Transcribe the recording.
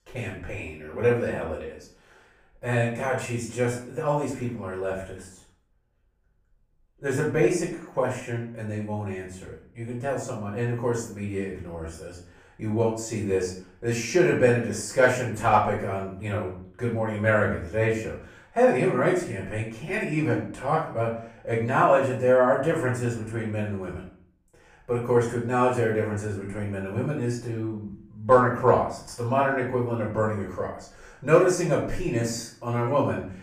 Campaign, or whatever the hell it is. Uh, God, she's just, all these people are leftists. There's a basic question and they won't answer it. You can tell so much, and of course the media ignores this. You won't see this. This should have been a discussion topic on, you know, Good Morning America, today's show. Hey, the human rights campaign can't even talk about, acknowledge that there are differences between men and women. But of course, to acknowledge there are differences between men and women is to burn a cross. It's the modern equivalent of burning a cross. Noticing a penis on a woman